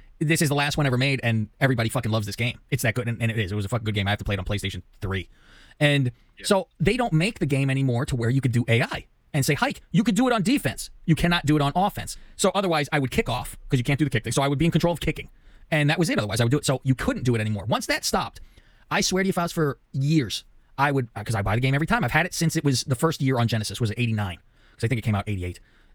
This is the last one ever made... And... Everybody fucking loves this game... It's that good... And, and it is... It was a fucking good game... I have to play it on PlayStation 3... And... Yeah. So... They don't make the game anymore... To where you could do AI... And say... Hike... You could do it on defense... You cannot do it on offense so otherwise i would kick off cuz you can't do the kick thing so i would be in control of kicking and that was it otherwise i would do it so you couldn't do it anymore once that stopped i swear to you was for years i would cuz i buy the game every time i've had it since it was the first year on genesis it was it 89 cuz i think it came out 88